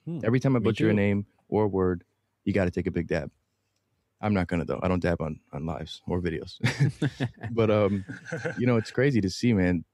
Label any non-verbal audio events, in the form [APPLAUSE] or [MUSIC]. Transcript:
Hmm. Every time I butcher a name or word, you got to take a big dab. I'm not going to, though. I don't dab on, on lives or videos. [LAUGHS] but, um, you know, it's crazy to see, man.